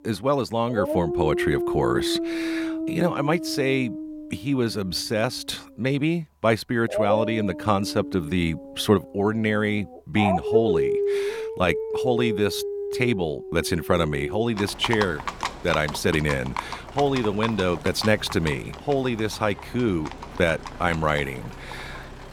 as well as longer form poetry, of course. You know, I might say he was obsessed maybe by spirituality and the concept of the sort of ordinary being holy. Like holy this table that's in front of me, holy this chair. That I'm sitting in, holy the window that's next to me, holy this haiku that I'm writing.